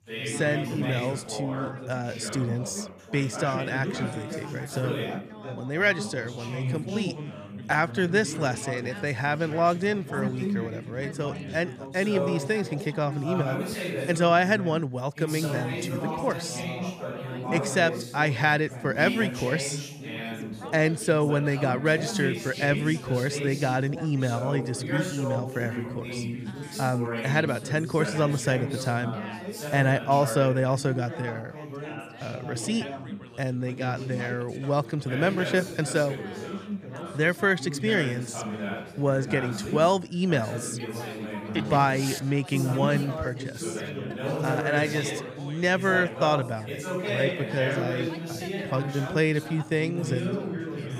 send emails to uh, students based on actions they take, right? So when they register, when they complete, after this lesson, if they haven't logged in for a week or whatever, right? So any any of these things can kick off an email, and so I had one welcoming them to the course. Except I had it for every course, and so when they got registered for every course, they got an email, a discrete email for every course. Um, I had about ten courses on the site at the time, and I also they also got their uh, receipt and they got their welcome to the membership, and so. Their first experience was getting twelve emails by making one purchase, uh, and I just never thought about it, right? Because I I plugged and played a few things, and